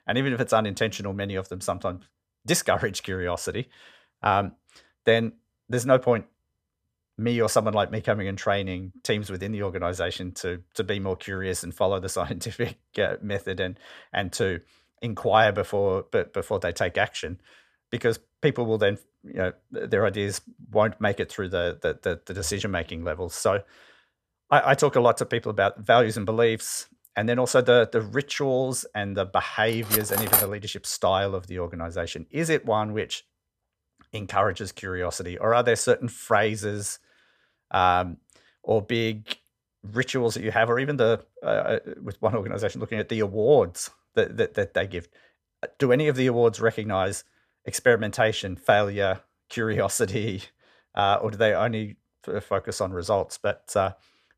and even if it's unintentional many of them sometimes discourage curiosity um, then there's no point me or someone like me coming and training teams within the organization to to be more curious and follow the scientific uh, method and and to inquire before but before they take action. Because people will then, you know, their ideas won't make it through the, the, the decision making levels. So I, I talk a lot to people about values and beliefs, and then also the, the rituals and the behaviors and even the leadership style of the organization. Is it one which encourages curiosity, or are there certain phrases um, or big rituals that you have, or even the uh, with one organization looking at the awards that, that, that they give? Do any of the awards recognize? experimentation failure curiosity uh, or do they only focus on results but uh,